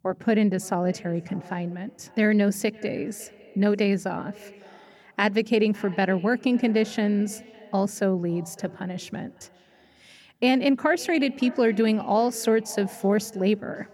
or put into solitary confinement. There are no sick days, no days off. Advocating for better working conditions also leads to punishment. And incarcerated people are doing all sorts of forced labor.